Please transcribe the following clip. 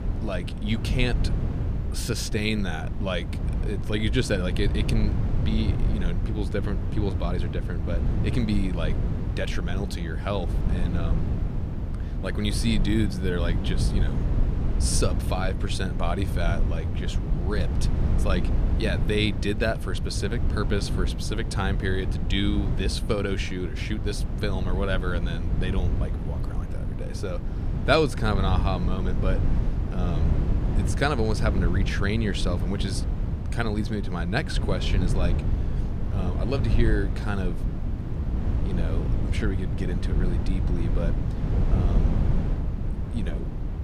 like you can't. Sustain that. Like, it's like you just said, like, it, it can be, you know, and people's different, people's bodies are different, but it can be like detrimental to your health. And, um, like when you see dudes that are like just, you know, sub 5% body fat, like just ripped, it's like, yeah, they did that for a specific purpose, for a specific time period to do this photo shoot or shoot this film or whatever. And then they don't like walk around like that every day. So that was kind of an aha moment, but, um, it's kind of almost having to retrain yourself and which is kind of leads me to my next question is like uh, i'd love to hear kind of you know i'm sure we could get into it really deeply but um you know